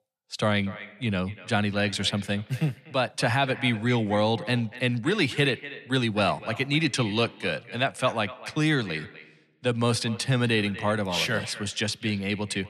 starring you know Johnny Legs or something, but to have it be real world and and really hit it really well, like it needed to look good, and that felt like clearly the most intimidating part of all sure. of this was just being able to.